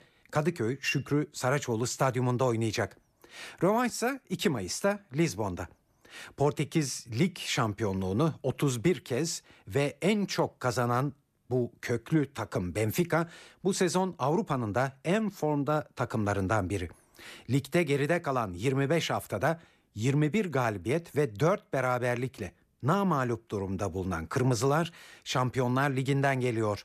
Kadıköy Şükrü Saraçoğlu Stadyumunda oynayacak. Rövanş ise 2 Mayıs'ta Lizbon'da. Portekiz lig şampiyonluğunu 31 kez ve en çok kazanan bu köklü takım Benfica bu sezon Avrupa'nın da en formda takımlarından biri. Ligde geride kalan 25 haftada 21 galibiyet ve 4 beraberlikle namalup durumda bulunan Kırmızılar Şampiyonlar Ligi'nden geliyor.